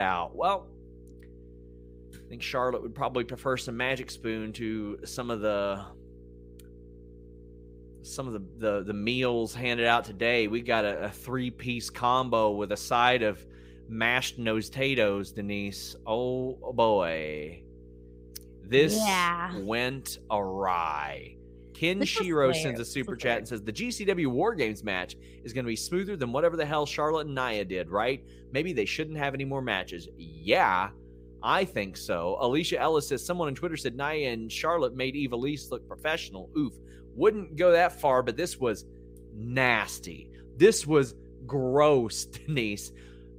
out well i think charlotte would probably prefer some magic spoon to some of the some of the the, the meals handed out today we got a, a three piece combo with a side of mashed nose denise oh boy this yeah. went awry Ken Little Shiro players. sends a super, super chat and says the GCW War Games match is going to be smoother than whatever the hell Charlotte and Nia did. Right? Maybe they shouldn't have any more matches. Yeah, I think so. Alicia Ellis says someone on Twitter said Nia and Charlotte made Eva look professional. Oof, wouldn't go that far, but this was nasty. This was gross, Denise.